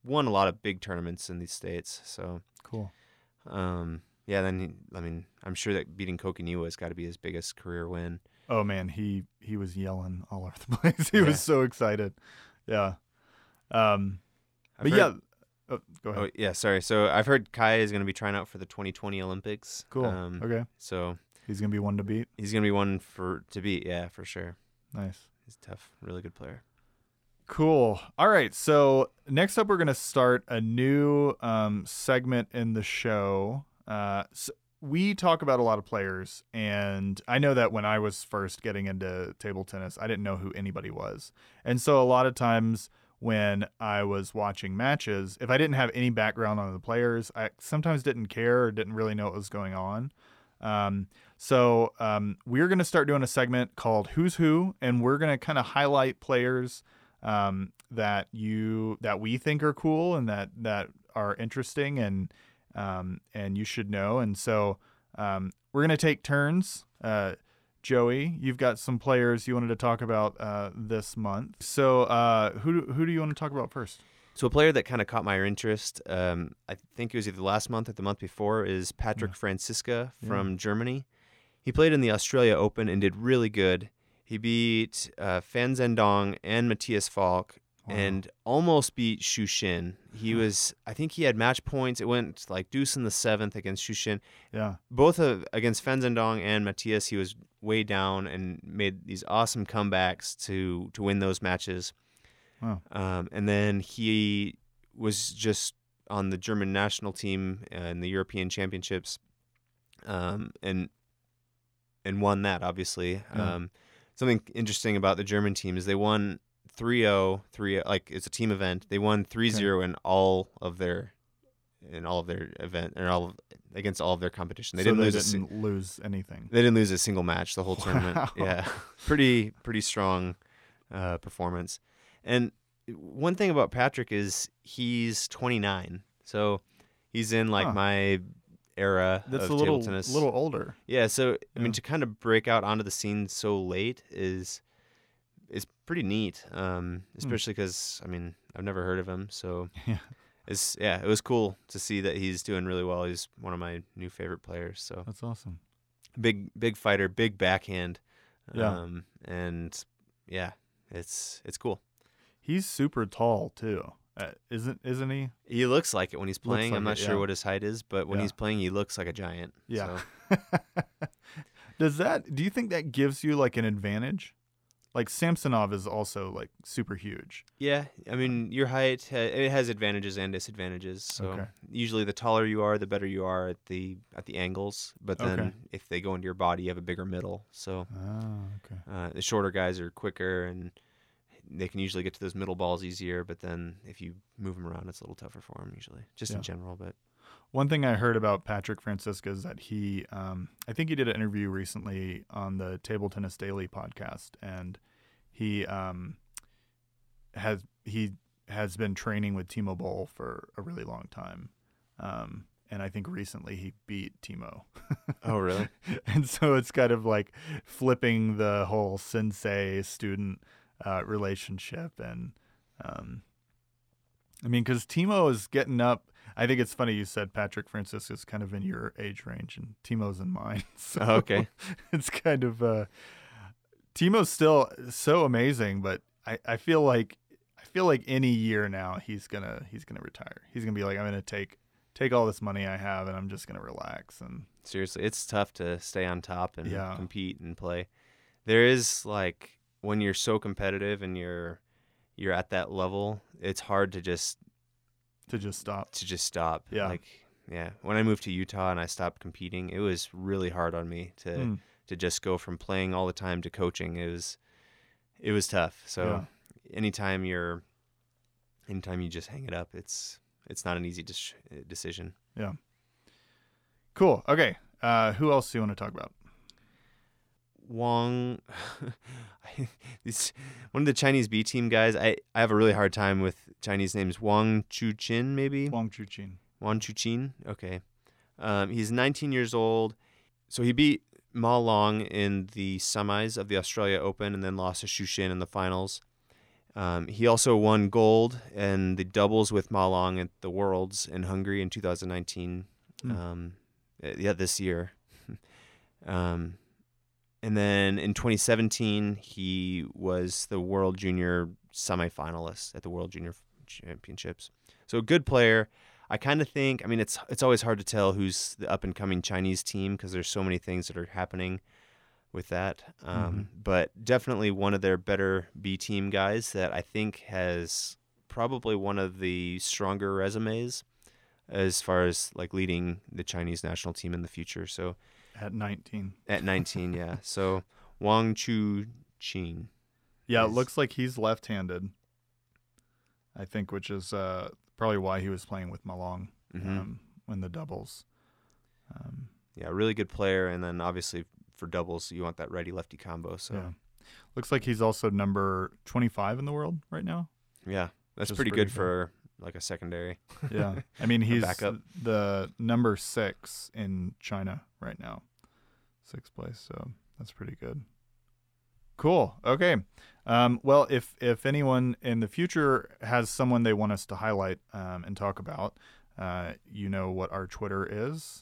won a lot of big tournaments in these states. So cool. Um, yeah. Then he, I mean, I'm sure that beating Kokinua has got to be his biggest career win. Oh man, he, he was yelling all over the place. He yeah. was so excited, yeah. Um, but heard, yeah, oh, go ahead. Oh, yeah, sorry. So I've heard Kai is going to be trying out for the 2020 Olympics. Cool. Um, okay. So he's going to be one to beat. He's going to be one for to beat. Yeah, for sure. Nice. He's a tough. Really good player. Cool. All right. So next up, we're going to start a new um, segment in the show. Uh, so we talk about a lot of players and i know that when i was first getting into table tennis i didn't know who anybody was and so a lot of times when i was watching matches if i didn't have any background on the players i sometimes didn't care or didn't really know what was going on um, so um, we're going to start doing a segment called who's who and we're going to kind of highlight players um, that you that we think are cool and that that are interesting and um, and you should know. And so um, we're going to take turns. Uh, Joey, you've got some players you wanted to talk about uh, this month. So, uh, who, do, who do you want to talk about first? So, a player that kind of caught my interest, um, I think it was either last month or the month before, is Patrick yeah. Francisca from yeah. Germany. He played in the Australia Open and did really good. He beat uh, Fan Dong and Matthias Falk. And uh-huh. almost beat Shushin he yeah. was I think he had match points it went like deuce in the seventh against Shushin yeah both of, against Fenzendong and matthias he was way down and made these awesome comebacks to, to win those matches wow. um and then he was just on the German national team and the European championships um, and and won that obviously yeah. um, something interesting about the German team is they won. Three zero, three 3 like it's a team event they won 3-0 okay. in all of their in all of their event all of, against all of their competition they so didn't, they lose, didn't a, lose anything they didn't lose a single match the whole wow. tournament yeah pretty pretty strong uh, performance and one thing about patrick is he's 29 so he's in like huh. my era That's of a little, table tennis a little older yeah so yeah. i mean to kind of break out onto the scene so late is it's pretty neat um, especially because hmm. I mean I've never heard of him so yeah it's yeah it was cool to see that he's doing really well He's one of my new favorite players so that's awesome big big fighter big backhand yeah. Um, and yeah it's it's cool. He's super tall too't uh, isn't, isn't he He looks like it when he's playing like I'm not it, yeah. sure what his height is but when yeah. he's playing he looks like a giant yeah so. does that do you think that gives you like an advantage? like Samsonov is also like super huge yeah I mean your height ha- it has advantages and disadvantages so okay. usually the taller you are the better you are at the at the angles but then okay. if they go into your body you have a bigger middle so oh, okay. uh, the shorter guys are quicker and they can usually get to those middle balls easier but then if you move them around it's a little tougher for them usually just yeah. in general but one thing I heard about Patrick Francisca is that he, um, I think he did an interview recently on the Table Tennis Daily podcast, and he um, has he has been training with Timo Boll for a really long time, um, and I think recently he beat Timo. Oh, really? and so it's kind of like flipping the whole sensei student uh, relationship, and um, I mean, because Timo is getting up. I think it's funny you said Patrick Francisco is kind of in your age range and Timo's in mine. So okay. it's kind of uh Timo's still so amazing, but I I feel like I feel like any year now he's going to he's going to retire. He's going to be like I'm going to take take all this money I have and I'm just going to relax and seriously, it's tough to stay on top and yeah. compete and play. There is like when you're so competitive and you're you're at that level, it's hard to just to just stop to just stop yeah like yeah when i moved to utah and i stopped competing it was really hard on me to mm. to just go from playing all the time to coaching it was it was tough so yeah. anytime you're anytime you just hang it up it's it's not an easy de- decision yeah cool okay uh who else do you want to talk about Wang, one of the Chinese B team guys. I, I have a really hard time with Chinese names. Wang Chu maybe? Wang Chu Wang Chu Qin. Okay. Um, he's 19 years old. So he beat Ma Long in the semis of the Australia Open and then lost to Xu Xin in the finals. Um, he also won gold and the doubles with Ma Long at the Worlds in Hungary in 2019. Hmm. Um, yeah, this year. um and then in 2017, he was the World Junior semifinalist at the World Junior Championships. So, a good player. I kind of think, I mean, it's, it's always hard to tell who's the up and coming Chinese team because there's so many things that are happening with that. Mm-hmm. Um, but definitely one of their better B team guys that I think has probably one of the stronger resumes as far as like leading the Chinese national team in the future. So at nineteen. At nineteen, yeah. So Wang Chu Yeah, he's, it looks like he's left handed. I think, which is uh, probably why he was playing with Malong mm-hmm. um in the doubles. Um, yeah, really good player and then obviously for doubles you want that righty lefty combo. So yeah. looks like he's also number twenty five in the world right now. Yeah. That's pretty, pretty good, good. for like a secondary yeah i mean he's a the number six in china right now sixth place so that's pretty good cool okay um, well if if anyone in the future has someone they want us to highlight um, and talk about uh, you know what our twitter is